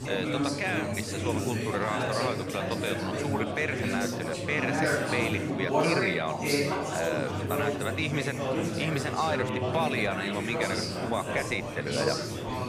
ö, tota, käynnissä Suomen kulttuurirahaston rahoituksella toteutunut suuri persenäyttely ja peilikuvia kirja on ö, tota, näyttävät ihmiset ihmisen aidosti paljana ilman minkäännäköistä kuvaa käsittelyä. Ja,